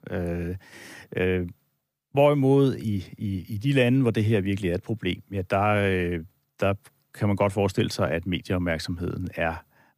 Øh, øh, hvorimod i, i, i de lande, hvor det her virkelig er et problem, ja, der, øh, der kan man godt forestille sig, at medieopmærksomheden er